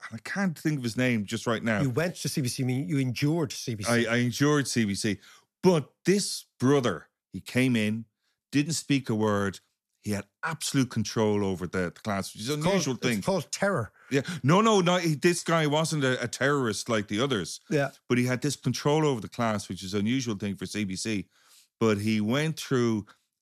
and I can't think of his name just right now. You went to CBC. You, mean you endured CBC. I, I endured CBC. But this brother, he came in, didn't speak a word. He had absolute control over the, the class, which is an it's unusual called, thing. It's called terror. Yeah. No, no, no. This guy wasn't a, a terrorist like the others. Yeah. But he had this control over the class, which is an unusual thing for CBC. But he went through